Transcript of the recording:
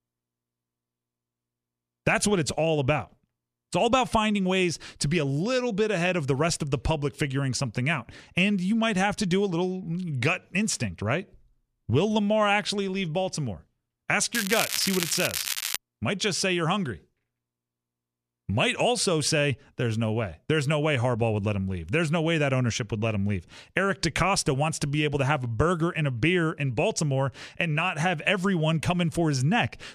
That's what it's all about. It's all about finding ways to be a little bit ahead of the rest of the public figuring something out. And you might have to do a little gut instinct, right? Will Lamar actually leave Baltimore? Ask your gut, see what it says. Might just say you're hungry. Might also say there's no way. There's no way Harbaugh would let him leave. There's no way that ownership would let him leave. Eric DeCosta wants to be able to have a burger and a beer in Baltimore and not have everyone coming for his neck.